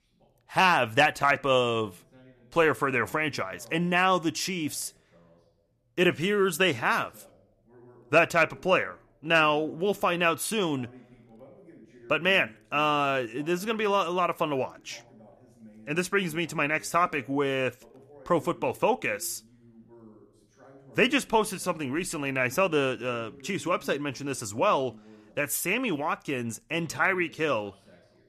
have that type of player for their franchise. And now the Chiefs, it appears they have that type of player. Now, we'll find out soon. But man, uh, this is going to be a lot, a lot of fun to watch. And this brings me to my next topic with Pro Football Focus. They just posted something recently, and I saw the uh, Chiefs website mention this as well that Sammy Watkins and Tyreek Hill